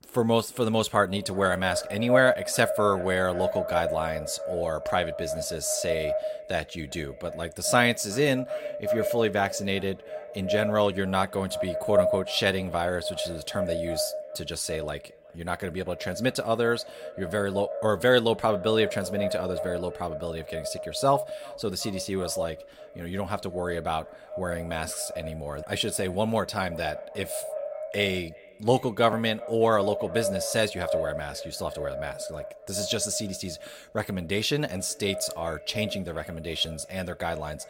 for most for the most part need to wear a mask anywhere except for where local guidelines or private businesses say that you do. But like the science is in, if you're fully vaccinated, in general, you're not going to be quote-unquote shedding virus, which is the term they use to just say like you're not going to be able to transmit to others. You're very low, or very low probability of transmitting to others, very low probability of getting sick yourself. So the CDC was like, you know, you don't have to worry about wearing masks anymore. I should say one more time that if a local government or a local business says you have to wear a mask, you still have to wear the mask. Like, this is just the CDC's recommendation, and states are changing their recommendations and their guidelines